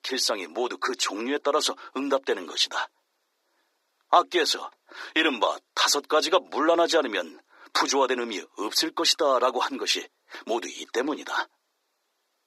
길상이 모두 그 종류에 따라서 응답되는 것이다. 악기에서 이른바 다섯 가지가 물러하지 않으면 부조화된 의미 없을 것이다 라고 한 것이 모두 이 때문이다.